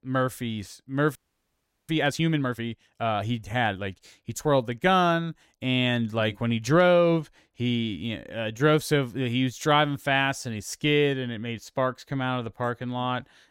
Murphy's Murphy as human Murphy. Uh, he had like he twirled the gun, and like when he drove, he you know, uh, drove so he was driving fast and he skid and it made sparks come out of the parking lot,